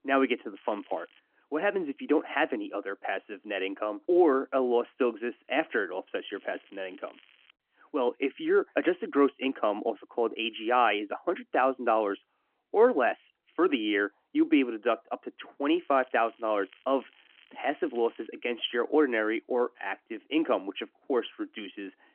Now we get to the fun part. What happens if you don't have any other passive net income or a loss still exists after it offsets your passive net income? Well, if your adjusted gross income, also called AGI, is $100,000 or less for the year, you'll be able to deduct up to $25,000 of passive losses against your ordinary or active income, which of course reduces